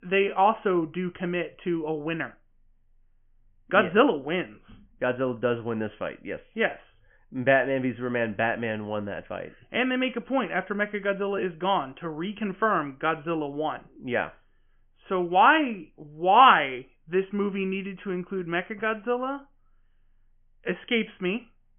they also do commit to a winner. Godzilla yeah. wins. Godzilla does win this fight. Yes. Yes. Batman v Superman, Batman won that fight. And they make a point after Mechagodzilla is gone to reconfirm Godzilla won. Yeah. So why why this movie needed to include Mechagodzilla escapes me